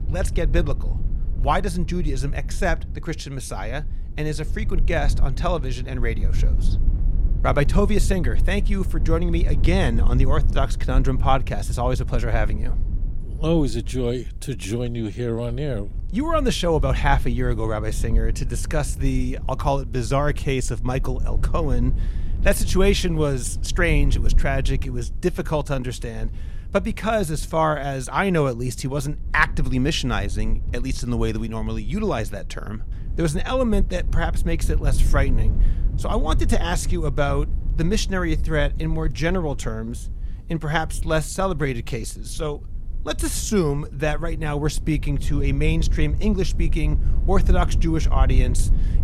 Let's Get Biblical Why Doesn't Judaism Accept the Christian Messiah? and is a frequent guest on television and radio shows. Rabbi Tovia Singer, thank you for joining me again on the Orthodox Conundrum podcast. It's always a pleasure having you. Always a joy to join you here on air. You were on the show about half a year ago, Rabbi Singer, to discuss the, I'll call it, bizarre case of Michael L. Cohen. That situation was strange. It was tragic. It was difficult to understand. But because, as far as I know, at least, he wasn't actively missionizing, at least in the way that we normally utilize that term, there was an element that perhaps makes it less frightening. So I wanted to ask you about the missionary threat in more general terms, in perhaps less celebrated cases. So, Let's assume that right now we're speaking to a mainstream, English-speaking, Orthodox Jewish audience